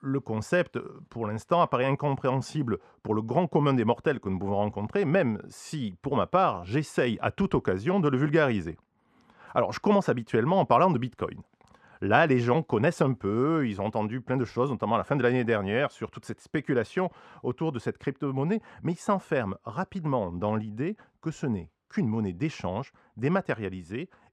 le concept, pour l'instant, apparaît incompréhensible pour le grand commun des mortels que nous pouvons rencontrer, même si, pour ma part, j'essaye à toute occasion de le vulgariser. Alors, je commence habituellement en parlant de Bitcoin. Là, les gens connaissent un peu, ils ont entendu plein de choses, notamment à la fin de l'année dernière, sur toute cette spéculation autour de cette crypto-monnaie, mais ils s'enferment rapidement dans l'idée que ce n'est, une monnaie d'échange dématérialisée